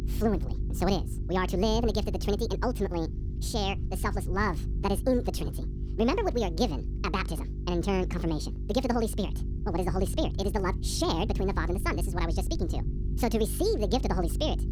fluently. And so it is. We are to live in the gift of the Trinity and ultimately share the selfless love. That is in the Trinity. Remember what we are given at baptism and in turn, confirmation. The gift of the Holy Spirit. Well, what is the Holy Spirit? It is the love shared between the Father and the Son. This is what I was just speaking to. So, to receive the gift of the Holy Spirit